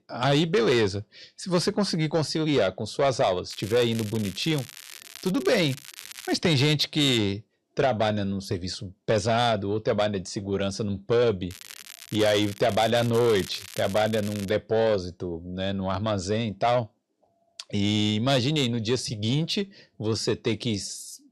aí beleza. Se você conseguir conciliar com suas aulas, estiver indo bonitinho, tudo bem. Mas tem gente que trabalha num serviço pesado, ou trabalha de segurança num pub, e aí trabalha à noite, trabalha num depósito, né, num armazém e tal. E imagine aí, no dia seguinte, você ter que.